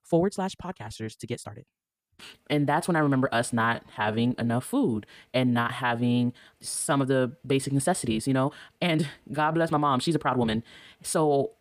forward slash podcasters to get started. And that's when I remember us not having enough food and not having some of the basic necessities, you know. And God bless my mom, she's a proud woman. So